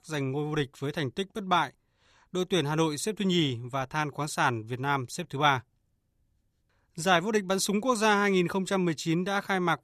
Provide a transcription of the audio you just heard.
giành ngôi vô địch với thành tích bất bại. Đội tuyển Hà Nội xếp thứ nhì và Than Quán sản Việt Nam xếp thứ ba. Giải vô địch bắn súng quốc gia 2019 đã khai mạc